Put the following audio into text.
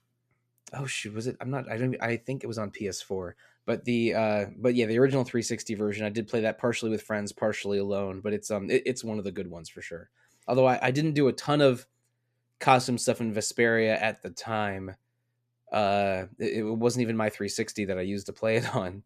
uh oh shoot was it I'm not I don't I think it was on PS4 but the uh but yeah the original 360 version I did play that partially with friends partially alone but it's um it, it's one of the good ones for sure although I, I didn't do a ton of costume stuff in Vesperia at the time uh it, it wasn't even my 360 that I used to play it on